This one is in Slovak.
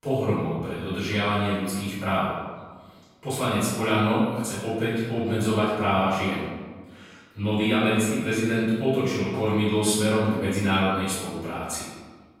pohromou pre dodržiavanie ľudských práv. Poslanec Oliano chce opäť obmedzovať práva žien. Nový americký prezident otočil kormidlo smerom k medzinárodnej spolupráci.